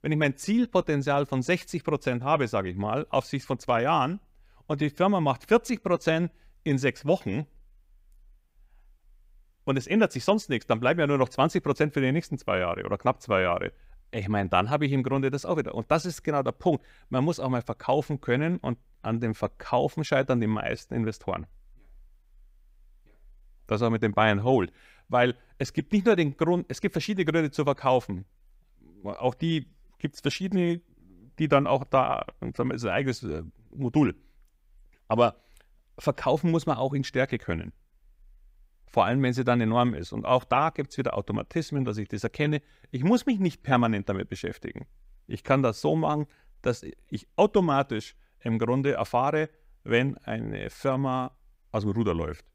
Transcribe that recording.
wenn ich mein Zielpotenzial von 60% habe, sage ich mal, auf Sicht von zwei Jahren und die Firma macht 40% in sechs Wochen und es ändert sich sonst nichts, dann bleiben ja nur noch 20% für die nächsten zwei Jahre oder knapp zwei Jahre. Ich meine, dann habe ich im Grunde das auch wieder. Und das ist genau der Punkt. Man muss auch mal verkaufen können und an dem Verkaufen scheitern die meisten Investoren. Das auch mit dem Buy and Hold. Weil es gibt nicht nur den Grund, es gibt verschiedene Gründe zu verkaufen. Auch die gibt es verschiedene, die dann auch da, es ist ein eigenes Modul. Aber verkaufen muss man auch in Stärke können. Vor allem, wenn sie dann enorm ist. Und auch da gibt es wieder Automatismen, dass ich das erkenne. Ich muss mich nicht permanent damit beschäftigen. Ich kann das so machen, dass ich automatisch im Grunde erfahre, wenn eine Firma aus dem Ruder läuft.